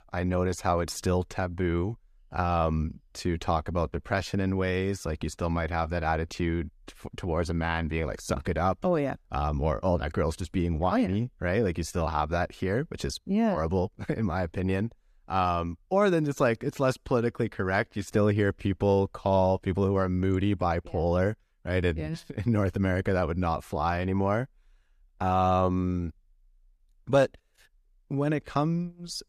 I notice how it's still taboo. Um, to talk about depression in ways like you still might have that attitude t- towards a man being like "suck it up," oh yeah, um, or all oh, that girls just being whiny, oh, yeah. right? Like you still have that here, which is yeah. horrible in my opinion. Um, or then just like it's less politically correct. You still hear people call people who are moody bipolar, yeah. right? In, yeah. in North America, that would not fly anymore. Um, but. When it comes